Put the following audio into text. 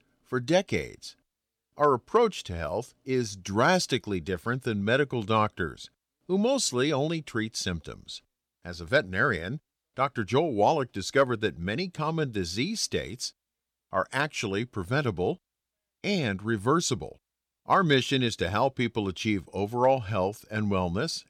for decades. Our approach to health is drastically different than medical doctors, who mostly only treat symptoms. As a veterinarian, Dr. Joel Wallach discovered that many common disease states are actually preventable and reversible. Our mission is to help people achieve overall health and wellness